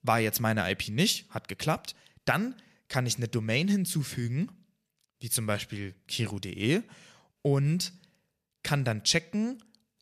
War jetzt meine IP nicht, hat geklappt, dann kann ich eine Domain hinzufügen, wie zum Beispiel kiro.de und kann dann checken,